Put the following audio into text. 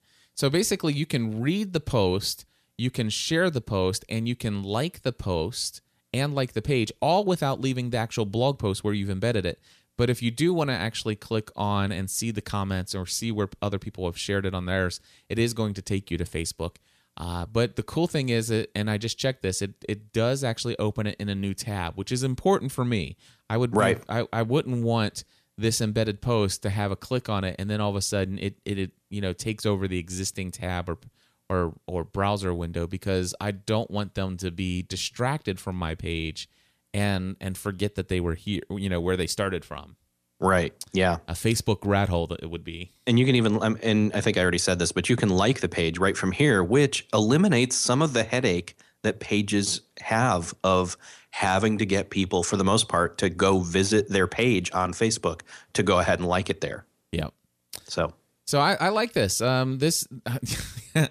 So basically, you can read the post, you can share the post, and you can like the post and like the page all without leaving the actual blog post where you've embedded it but if you do want to actually click on and see the comments or see where other people have shared it on theirs it is going to take you to facebook uh, but the cool thing is it, and i just checked this it it does actually open it in a new tab which is important for me i would right. I, I wouldn't want this embedded post to have a click on it and then all of a sudden it it, it you know takes over the existing tab or or, or browser window because I don't want them to be distracted from my page and, and forget that they were here, you know, where they started from. Right. Yeah. A Facebook rat hole that it would be. And you can even, and I think I already said this, but you can like the page right from here, which eliminates some of the headache that pages have of having to get people for the most part to go visit their page on Facebook to go ahead and like it there. Yeah. So. So I, I like this. Um This...